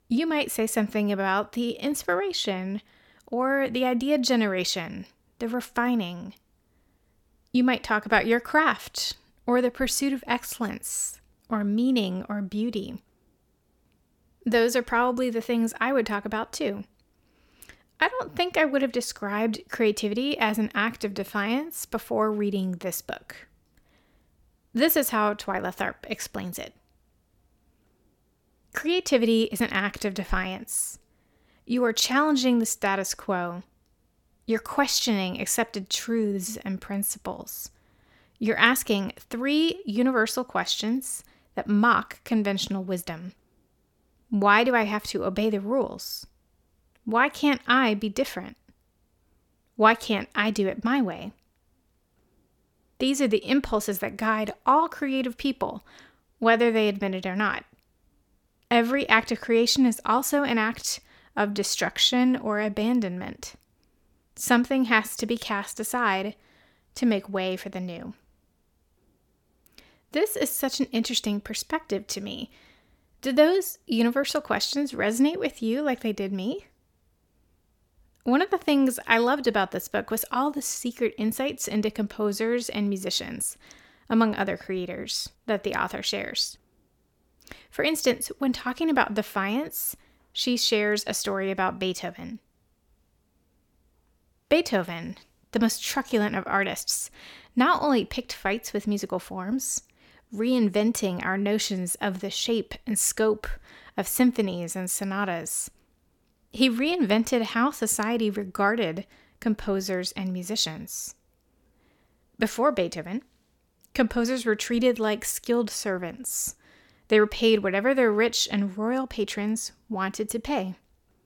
you might say something about the inspiration or the idea generation. The refining. You might talk about your craft, or the pursuit of excellence, or meaning, or beauty. Those are probably the things I would talk about too. I don't think I would have described creativity as an act of defiance before reading this book. This is how Twyla Tharp explains it. Creativity is an act of defiance, you are challenging the status quo. You're questioning accepted truths and principles. You're asking three universal questions that mock conventional wisdom Why do I have to obey the rules? Why can't I be different? Why can't I do it my way? These are the impulses that guide all creative people, whether they admit it or not. Every act of creation is also an act of destruction or abandonment. Something has to be cast aside to make way for the new. This is such an interesting perspective to me. Did those universal questions resonate with you like they did me? One of the things I loved about this book was all the secret insights into composers and musicians, among other creators, that the author shares. For instance, when talking about Defiance, she shares a story about Beethoven. Beethoven, the most truculent of artists, not only picked fights with musical forms, reinventing our notions of the shape and scope of symphonies and sonatas, he reinvented how society regarded composers and musicians. Before Beethoven, composers were treated like skilled servants. They were paid whatever their rich and royal patrons wanted to pay.